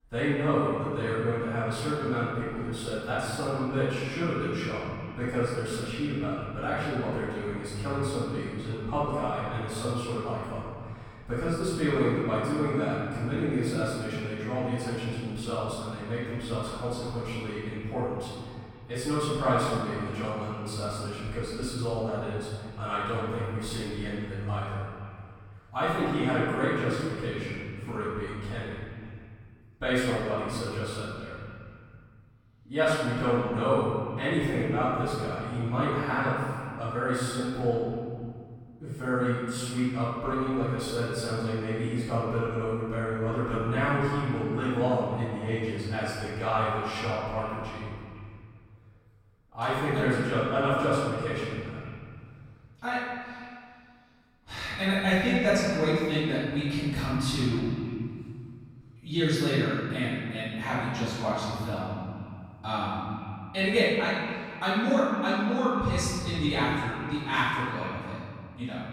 they know that they are going to have a certain amount of people who said, that son of a bitch should have been shot because there's such heat about it. But actually, what they're doing is killing somebody who's in the public eye and is some sort of icon. Because this feeling that by doing that, committing the assassination, they draw the attention to themselves and they make themselves consequentially important. It's no surprise to me, the John Lennon assassination, because this is all that is, and I don't think we've seen the end of it either. I think he had a great justification for it being Kenny based on what he said, just said there yes we don't know anything about this guy he might have a very simple very sweet upbringing like i said it sounds like maybe he's got a bit of an overbearing mother but now he will live on in the ages as the guy that shot barbara jean i think I, there's a ju- enough justification in that i and I, I think that's a great thing that we can come to years later and and having just watched the film um and again i i'm more i'm more pissed in the after the afterglow of it you know